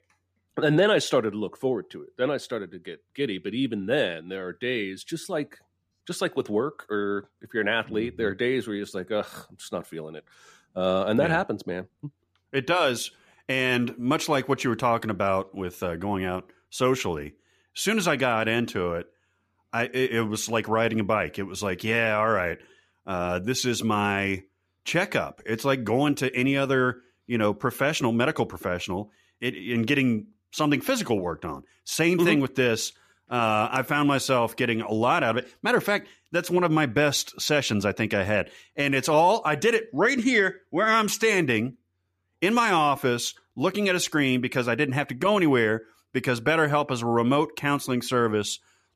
and then I started to look forward to it. Then I started to get giddy, but even then there are days just like just like with work or if you're an athlete, there are days where you're just like, "ugh, I'm just not feeling it." Uh, and that yeah. happens, man. It does. And much like what you were talking about with uh, going out socially, as soon as I got into it, I it was like riding a bike. It was like, "Yeah, all right. Uh this is my Checkup. It's like going to any other, you know, professional, medical professional, and, and getting something physical worked on. Same mm-hmm. thing with this. Uh, I found myself getting a lot out of it. Matter of fact, that's one of my best sessions I think I had. And it's all, I did it right here where I'm standing in my office looking at a screen because I didn't have to go anywhere because BetterHelp is a remote counseling service,